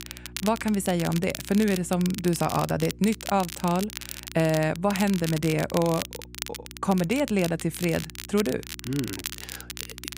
hva kan vi si om det? For nå er det, som du sa, Ada, det er et nytt avtale. Eh, hva hender med det? Og, og, og kommer det til å føre til fred, tror du? Mm.